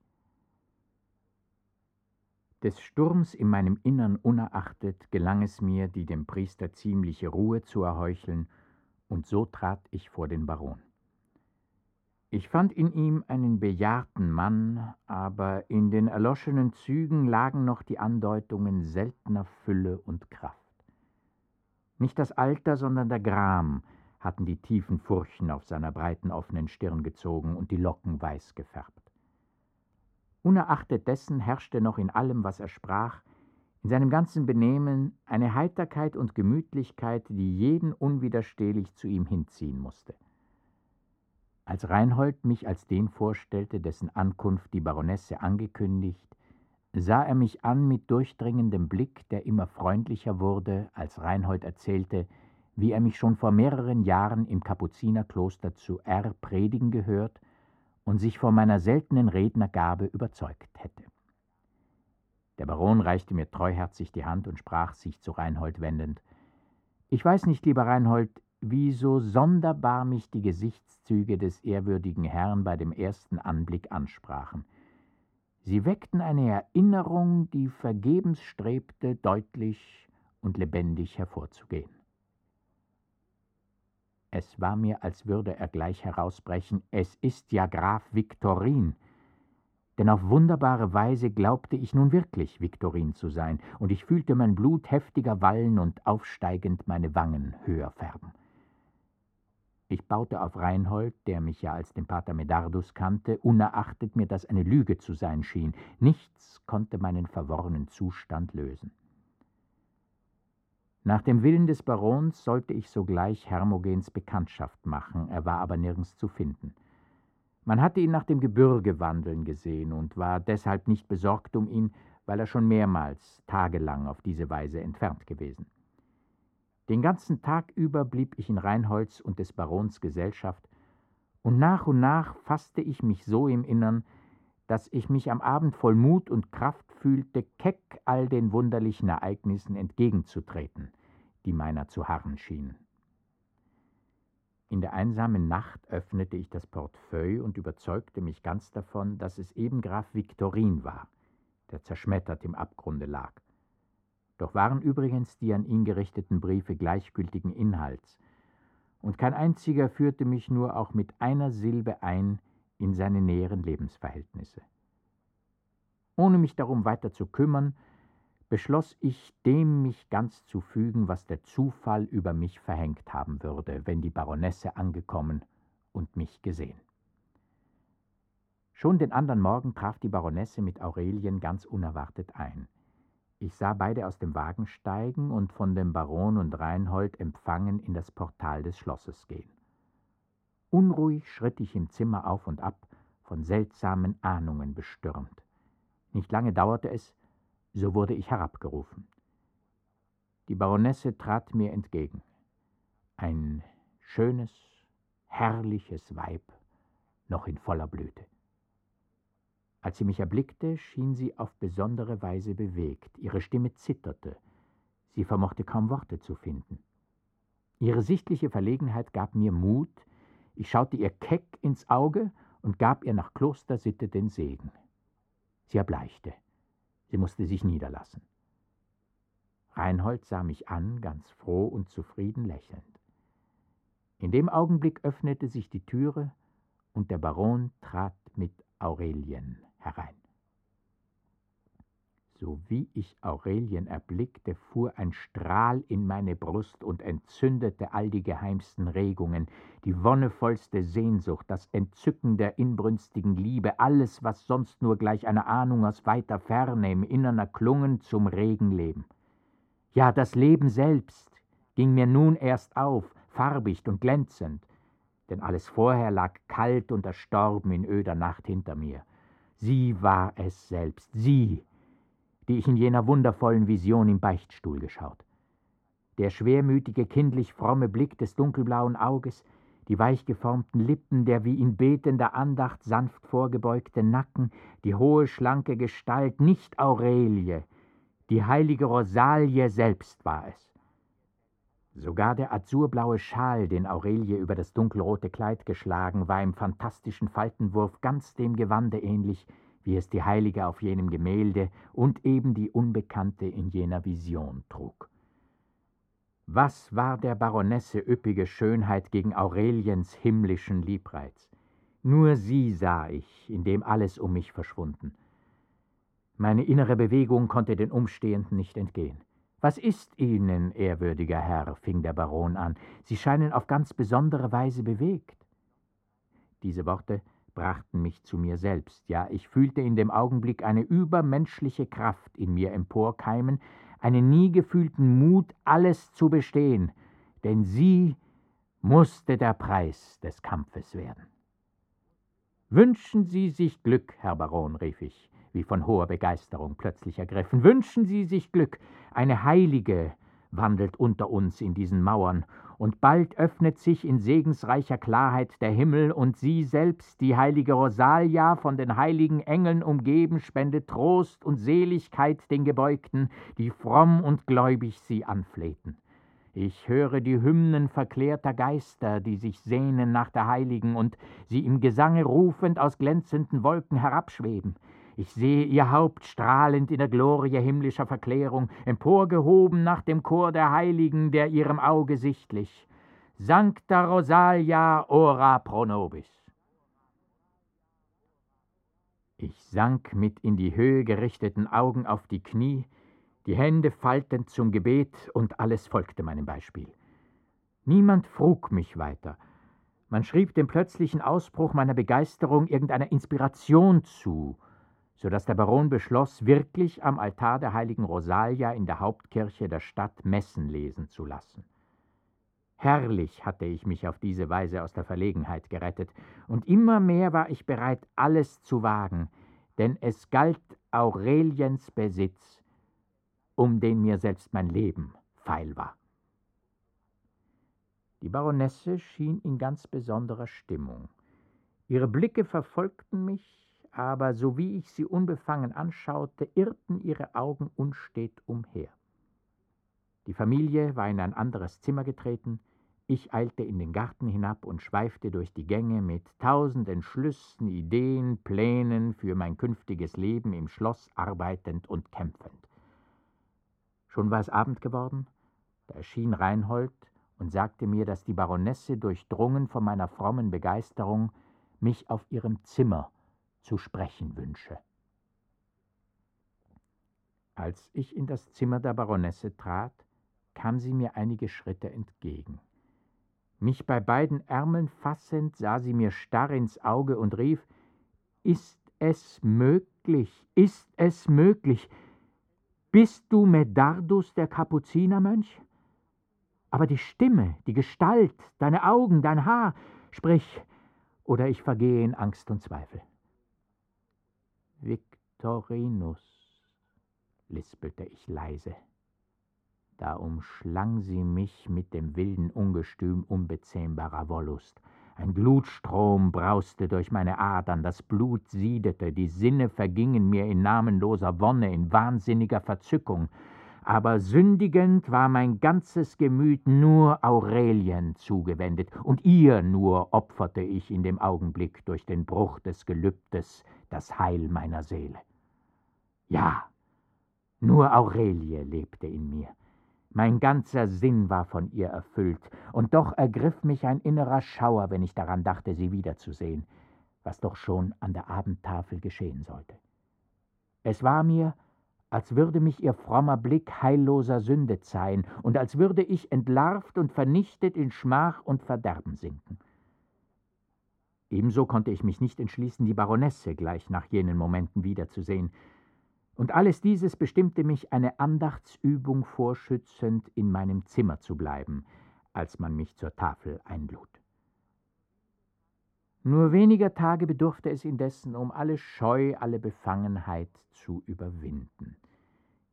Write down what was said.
Des Sturms in meinem Innern unerachtet gelang es mir, die dem Priester ziemliche Ruhe zu erheucheln, und so trat ich vor den Baron. Ich fand in ihm einen bejahrten Mann, aber in den erloschenen Zügen lagen noch die Andeutungen seltener Fülle und Kraft. Nicht das Alter, sondern der Gram, hatten die tiefen Furchen auf seiner breiten offenen Stirn gezogen und die Locken weiß gefärbt. Unerachtet dessen herrschte noch in allem, was er sprach, in seinem ganzen Benehmen, eine Heiterkeit und Gemütlichkeit, die jeden unwiderstehlich zu ihm hinziehen mußte. Als Reinhold mich als den vorstellte, dessen Ankunft die Baronesse angekündigt, sah er mich an mit durchdringendem Blick, der immer freundlicher wurde, als Reinhold erzählte, wie er mich schon vor mehreren Jahren im Kapuzinerkloster zu R. predigen gehört und sich vor meiner seltenen Rednergabe überzeugt hätte. Der Baron reichte mir treuherzig die Hand und sprach sich zu Reinhold wendend. Ich weiß nicht, lieber Reinhold, wie so sonderbar mich die Gesichtszüge des ehrwürdigen Herrn bei dem ersten Anblick ansprachen. Sie weckten eine Erinnerung, die vergebens strebte, deutlich und lebendig hervorzugehen. Es war mir, als würde er gleich herausbrechen. Es ist ja Graf Victorin. Denn auf wunderbare Weise glaubte ich nun wirklich Victorin zu sein, und ich fühlte, mein Blut heftiger wallen und aufsteigend meine Wangen höher färben. Ich baute auf Reinhold, der mich ja als den Pater Medardus kannte, unerachtet mir, dass eine Lüge zu sein schien. Nichts konnte meinen verworrenen Zustand lösen. Nach dem Willen des Barons sollte ich sogleich Hermogens Bekanntschaft machen, er war aber nirgends zu finden. Man hatte ihn nach dem Gebirge wandeln gesehen und war deshalb nicht besorgt um ihn, weil er schon mehrmals, tagelang, auf diese Weise entfernt gewesen. Den ganzen Tag über blieb ich in Reinholds und des Barons Gesellschaft, und nach und nach faßte ich mich so im Innern, dass ich mich am Abend voll Mut und Kraft fühlte, keck all den wunderlichen Ereignissen entgegenzutreten, die meiner zu harren schienen. In der einsamen Nacht öffnete ich das Portefeuille und überzeugte mich ganz davon, dass es eben Graf Viktorin war, der zerschmettert im Abgrunde lag. Doch waren übrigens die an ihn gerichteten Briefe gleichgültigen Inhalts, und kein einziger führte mich nur auch mit einer Silbe ein, in seine näheren Lebensverhältnisse. Ohne mich darum weiter zu kümmern, beschloss ich dem, mich ganz zu fügen, was der Zufall über mich verhängt haben würde, wenn die Baronesse angekommen und mich gesehen. Schon den anderen Morgen traf die Baronesse mit Aurelien ganz unerwartet ein. Ich sah beide aus dem Wagen steigen und von dem Baron und Reinhold empfangen in das Portal des Schlosses gehen. Unruhig schritt ich im Zimmer auf und ab, von seltsamen Ahnungen bestürmt. Nicht lange dauerte es, so wurde ich herabgerufen. Die Baronesse trat mir entgegen, ein schönes, herrliches Weib, noch in voller Blüte. Als sie mich erblickte, schien sie auf besondere Weise bewegt, ihre Stimme zitterte, sie vermochte kaum Worte zu finden. Ihre sichtliche Verlegenheit gab mir Mut, ich schaute ihr keck ins Auge und gab ihr nach Klostersitte den Segen. Sie erbleichte. Sie musste sich niederlassen. Reinhold sah mich an, ganz froh und zufrieden lächelnd. In dem Augenblick öffnete sich die Türe und der Baron trat mit Aurelien herein. So wie ich Aurelien erblickte, fuhr ein Strahl in meine Brust und entzündete all die geheimsten Regungen, die wonnevollste Sehnsucht, das Entzücken der inbrünstigen Liebe, alles, was sonst nur gleich einer Ahnung aus weiter Ferne im Innern erklungen, zum Regenleben. Ja, das Leben selbst ging mir nun erst auf, farbigt und glänzend, denn alles vorher lag kalt und erstorben in öder Nacht hinter mir. Sie war es selbst, sie! die ich in jener wundervollen Vision im Beichtstuhl geschaut. Der schwermütige kindlich fromme Blick des dunkelblauen Auges, die weichgeformten Lippen, der wie in betender Andacht sanft vorgebeugte Nacken, die hohe, schlanke Gestalt – nicht Aurelie, die heilige Rosalie selbst war es. Sogar der azurblaue Schal, den Aurelie über das dunkelrote Kleid geschlagen, war im fantastischen Faltenwurf ganz dem Gewande ähnlich wie es die Heilige auf jenem Gemälde und eben die Unbekannte in jener Vision trug. Was war der Baronesse üppige Schönheit gegen Aureliens himmlischen Liebreiz? Nur sie sah ich, indem alles um mich verschwunden. Meine innere Bewegung konnte den Umstehenden nicht entgehen. Was ist Ihnen, ehrwürdiger Herr? fing der Baron an. Sie scheinen auf ganz besondere Weise bewegt. Diese Worte Brachten mich zu mir selbst, ja, ich fühlte in dem Augenblick eine übermenschliche Kraft in mir emporkeimen, einen nie gefühlten Mut, alles zu bestehen, denn sie mußte der Preis des Kampfes werden. Wünschen Sie sich Glück, Herr Baron, rief ich, wie von hoher Begeisterung plötzlich ergriffen, wünschen Sie sich Glück, eine heilige, wandelt unter uns in diesen Mauern, und bald öffnet sich in segensreicher Klarheit der Himmel, und sie selbst, die heilige Rosalia, von den heiligen Engeln umgeben, spendet Trost und Seligkeit den gebeugten, die fromm und gläubig sie anflehten. Ich höre die Hymnen verklärter Geister, die sich sehnen nach der Heiligen und sie im Gesange rufend aus glänzenden Wolken herabschweben. Ich sehe ihr Haupt strahlend in der Glorie himmlischer Verklärung, emporgehoben nach dem Chor der Heiligen, der ihrem Auge sichtlich. Sancta Rosalia ora pro nobis. Ich sank mit in die Höhe gerichteten Augen auf die Knie die Hände faltend zum Gebet, und alles folgte meinem Beispiel. Niemand frug mich weiter. Man schrieb dem plötzlichen Ausbruch meiner Begeisterung irgendeiner Inspiration zu, so dass der Baron beschloss, wirklich am Altar der heiligen Rosalia in der Hauptkirche der Stadt Messen lesen zu lassen. Herrlich hatte ich mich auf diese Weise aus der Verlegenheit gerettet, und immer mehr war ich bereit, alles zu wagen, denn es galt Aureliens Besitz, um den mir selbst mein Leben feil war. Die Baronesse schien in ganz besonderer Stimmung. Ihre Blicke verfolgten mich, aber so wie ich sie unbefangen anschaute, irrten ihre Augen unstet umher. Die Familie war in ein anderes Zimmer getreten, ich eilte in den Garten hinab und schweifte durch die Gänge mit tausenden Schlüssen, Ideen, Plänen für mein künftiges Leben im Schloss arbeitend und kämpfend. Schon war es Abend geworden, da erschien Reinhold und sagte mir, daß die Baronesse, durchdrungen von meiner frommen Begeisterung, mich auf ihrem Zimmer zu sprechen wünsche. Als ich in das Zimmer der Baronesse trat, kam sie mir einige Schritte entgegen. Mich bei beiden Ärmeln fassend, sah sie mir starr ins Auge und rief: Ist es möglich! Ist es möglich! Bist du Medardus der Kapuzinermönch? Aber die Stimme, die Gestalt, deine Augen, dein Haar sprich, oder ich vergehe in Angst und Zweifel. Victorinus, lispelte ich leise. Da umschlang sie mich mit dem wilden Ungestüm unbezähmbarer Wollust. Ein Glutstrom brauste durch meine Adern, das Blut siedete, die Sinne vergingen mir in namenloser Wonne, in wahnsinniger Verzückung. Aber sündigend war mein ganzes Gemüt nur Aurelien zugewendet, und ihr nur opferte ich in dem Augenblick durch den Bruch des Gelübdes das Heil meiner Seele. Ja, nur Aurelie lebte in mir. Mein ganzer Sinn war von ihr erfüllt, und doch ergriff mich ein innerer Schauer, wenn ich daran dachte, sie wiederzusehen, was doch schon an der Abendtafel geschehen sollte. Es war mir, als würde mich ihr frommer Blick heilloser Sünde zeihen, und als würde ich entlarvt und vernichtet in Schmach und Verderben sinken. Ebenso konnte ich mich nicht entschließen, die Baronesse gleich nach jenen Momenten wiederzusehen, und alles dieses bestimmte mich, eine Andachtsübung vorschützend in meinem Zimmer zu bleiben, als man mich zur Tafel einlud. Nur weniger Tage bedurfte es indessen, um alle Scheu, alle Befangenheit zu überwinden.